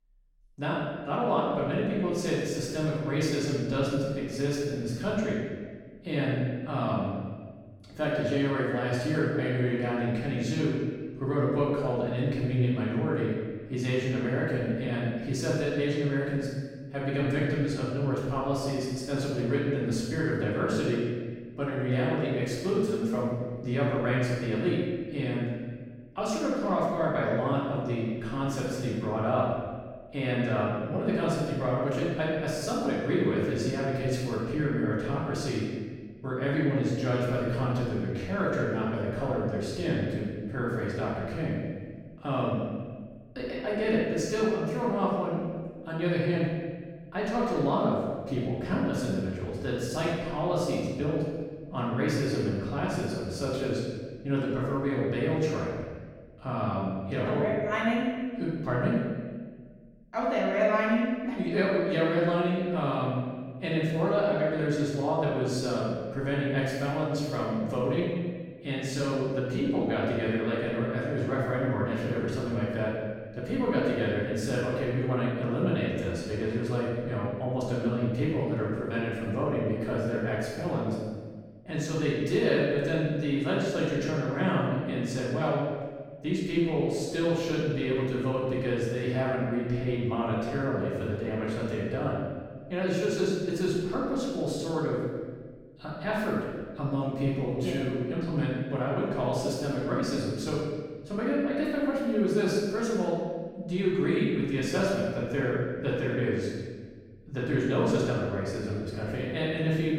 not. Not a lot, but many people would say the systemic racism doesn't exist in this country. And um, in fact, in January of last year, I interviewed a guy named Kenny Zhu who wrote a book called An Inconvenient Minority. He's Asian American, and he said that Asian Americans have become victims of numerous policies ostensibly written in the spirit of diversity, but in reality excludes them from the upper ranks of the elite. And I was sort of caught off guard by a lot of the concepts that he brought up. And um, one of the concepts he brought up, which I, I, I somewhat agree with, is he advocates for a pure meritocracy, where everyone is judged by the content of their character, not by the color of their skin. To paraphrase Dr. King, um, I, I get it, but still, I'm thrown off when, on the other hand, I talk to a lot of people, countless individuals that cite policies built on racism and classism, such as you know the proverbial bail trap. Um, you know, the redlining. Or, pardon me. I was there, redlining? Yeah, redlining. Um, and in Florida, I remember there was this law that was um, preventing ex felons from voting. And so the people got together, like, in a, I think it was a referendum or initiative or something like that. The people got together and said, okay, we want to eliminate this because there's like, you know, almost a million people that are prevented from voting because they're ex felons. And so they did. But then the legislature turned around and said, well, these people still shouldn't be able to vote because they haven't repaid monetarily for the damage that they've done. You know, it's just this—it's this purposeful sort of uh, effort among people to yeah. implement what I would call systemic racism. So, so I guess my question to you is this: First of all, do you agree with the assessment that there—that there is that there is no systemic racism in this country? And, and if you